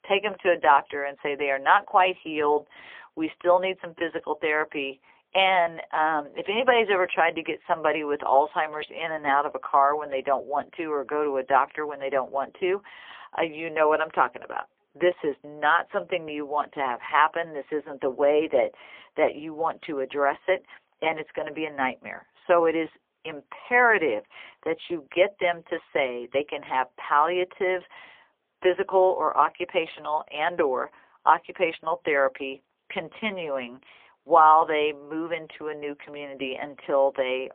take them to a doctor, and say they are not quite healed. We still need some physical therapy. And um, if anybody's ever tried to get somebody with Alzheimer's in and out of a car when they don't want to, or go to a doctor when they don't want to, uh, you know what I'm talking about this is not something you want to have happen this isn't the way that, that you want to address it and it's going to be a nightmare so it is imperative that you get them to say they can have palliative physical or occupational and or occupational therapy continuing while they move into a new community until they